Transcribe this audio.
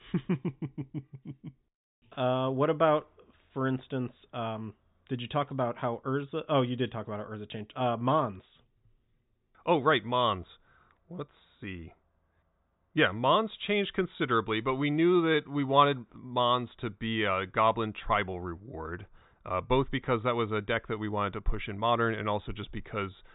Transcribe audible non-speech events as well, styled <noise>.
<laughs> <laughs> uh what about for instance, um, did you talk about how Urza oh you did talk about how Urza change uh Mons. Oh, right, Mons. Let's see. Yeah, Mons changed considerably, but we knew that we wanted Mons to be a Goblin Tribal Reward, uh, both because that was a deck that we wanted to push in modern, and also just because